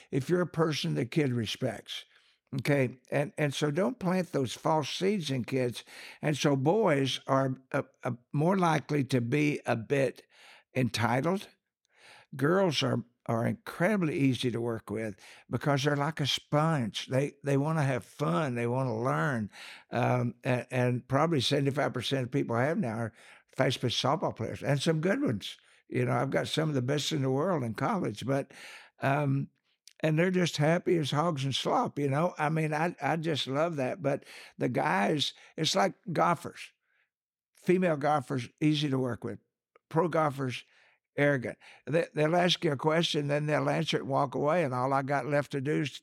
if you're a person the kid respects okay and and so don't plant those false seeds in kids and so boys are uh, uh, more likely to be a bit entitled girls are are incredibly easy to work with because they're like a sponge they they want to have fun they want to learn um, and, and probably 75 percent of people I have now are Facebook softball players and some good ones you know I've got some of the best in the world in college but um, and they're just happy as hogs and slop you know I mean I I just love that but the guys it's like golfers female golfers easy to work with pro golfers, Arrogant. They, they'll ask you a question, then they'll answer it, walk away, and all I got left to do is